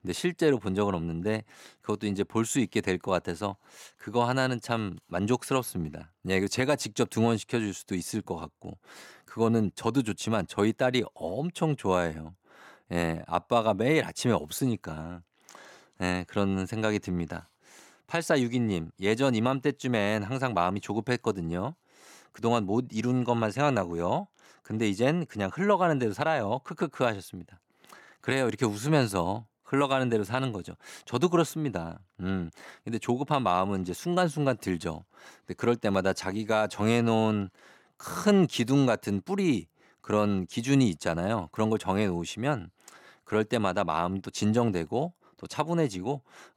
근데 실제로 본 적은 없는데 그것도 이제 볼수 있게 될것 같아서 그거 하나는 참 만족스럽습니다. 예, 제가 직접 등원시켜 줄 수도 있을 것 같고 그거는 저도 좋지만 저희 딸이 엄청 좋아해요. 예, 아빠가 매일 아침에 없으니까 예, 그런 생각이 듭니다. 8462님 예전 이맘때쯤엔 항상 마음이 조급했거든요. 그동안 못 이룬 것만 생각나고요. 근데 이젠 그냥 흘러가는 대로 살아요. 크크크 하셨습니다. 그래요 이렇게 웃으면서 흘러가는 대로 사는 거죠. 저도 그렇습니다. 음. 근데 조급한 마음은 이제 순간순간 들죠. 근데 그럴 때마다 자기가 정해놓은 큰 기둥 같은 뿌리 그런 기준이 있잖아요. 그런 걸 정해놓으시면 그럴 때마다 마음도 진정되고 또 차분해지고,